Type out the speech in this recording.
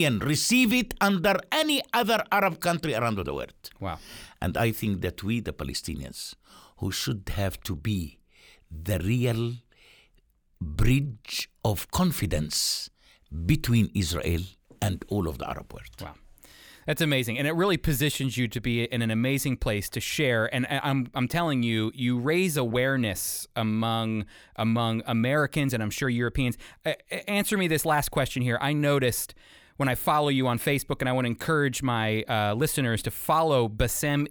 receive it under any other Arab country around the world. Wow. And I think that we the Palestinians, who should have to be the real bridge of confidence between Israel and all of the Arab world. Wow. That's amazing. And it really positions you to be in an amazing place to share. And I'm, I'm telling you, you raise awareness among among Americans and I'm sure Europeans. Uh, answer me this last question here. I noticed when I follow you on Facebook and I want to encourage my uh, listeners to follow Bassem